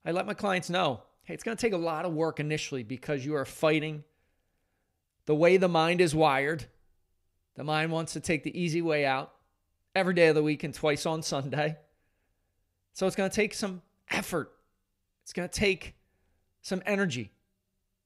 I let my clients know hey, it's gonna take a lot of work initially because you are fighting the way the mind is wired. The mind wants to take the easy way out every day of the week and twice on Sunday. So it's going to take some effort. It's going to take some energy.